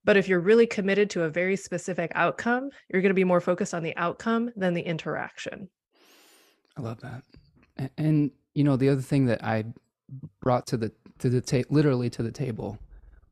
but if you're really committed to a very specific outcome you're going to be more focused on the outcome than the interaction i love that and, and you know the other thing that i brought to the to the ta- literally to the table